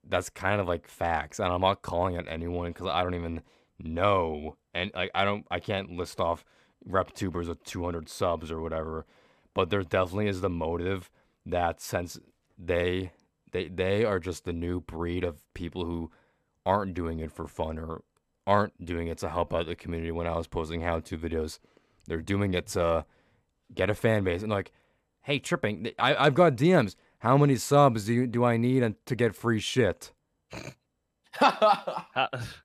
that's kind of like facts and i'm not calling it anyone because i don't even know and like, i don't i can't list off rep tubers with 200 subs or whatever but there definitely is the motive that since they they, they are just the new breed of people who aren't doing it for fun or aren't doing it to help out the community when i was posting how-to videos they're doing it to get a fan base and like hey tripping I, i've got dms how many subs do, you, do i need to get free shit